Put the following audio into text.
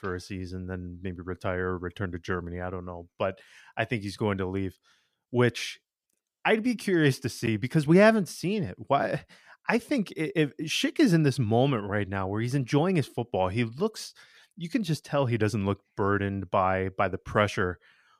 a season, then maybe retire or return to Germany. I don't know. But I think he's going to leave, which I'd be curious to see because we haven't seen it. Why, I think if, if Schick is in this moment right now where he's enjoying his football, he looks, you can just tell he doesn't look burdened by, by the pressure.